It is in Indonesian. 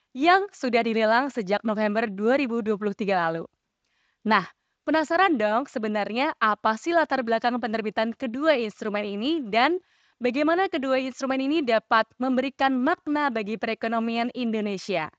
yang sudah dilelang sejak November 2023 lalu. Nah, penasaran dong sebenarnya apa sih latar belakang penerbitan kedua instrumen ini dan bagaimana kedua instrumen ini dapat memberikan makna bagi perekonomian Indonesia.